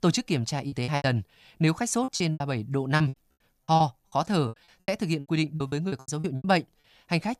tổ chức kiểm tra y tế 2 lần. Nếu khách sốt trên 37 độ 5, ho, khó thở sẽ thực hiện quy định đối với người có dấu hiệu nhiễm bệnh. Hành khách